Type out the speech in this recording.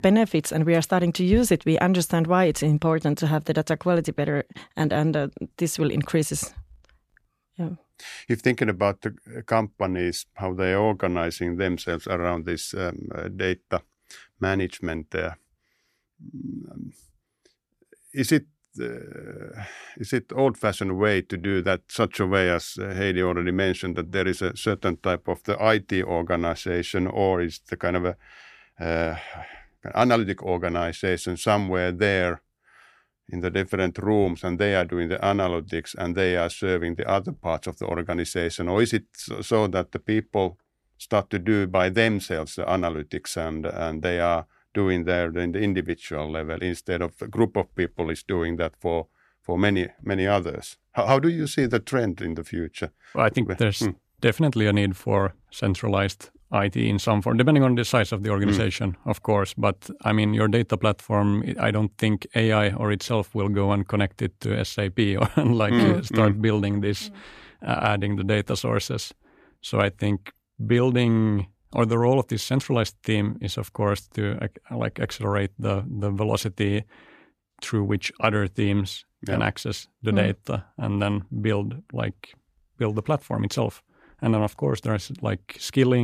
benefits and we are starting to use it, we understand why it's important to have the data quality better, and, and uh, this will increase. Us. Yeah. If thinking about the companies, how they're organizing themselves around this um, uh, data management, uh, is it uh, is it old-fashioned way to do that such a way as uh, Heidi already mentioned that there is a certain type of the IT organization or is the kind of a uh, an analytic organization somewhere there in the different rooms and they are doing the analytics and they are serving the other parts of the organization or is it so that the people start to do by themselves the analytics and, and they are Doing there in the individual level instead of a group of people is doing that for, for many, many others. How, how do you see the trend in the future? Well, I think but, there's mm. definitely a need for centralized IT in some form, depending on the size of the organization, mm. of course. But I mean, your data platform, I don't think AI or itself will go and connect it to SAP or like, mm. start mm. building this, mm. uh, adding the data sources. So I think building. Or the role of this centralized team is, of course, to like accelerate the, the velocity through which other teams yep. can access the mm. data and then build like build the platform itself. And then, of course, there's like